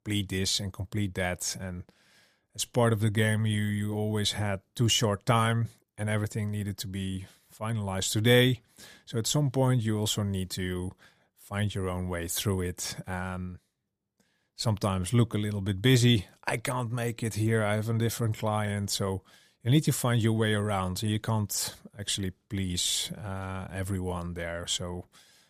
this and complete that and as part of the game you you always had too short time and everything needed to be finalized today so at some point you also need to find your own way through it um sometimes look a little bit busy i can't make it here i have a different client so you need to find your way around so you can't actually please uh, everyone there so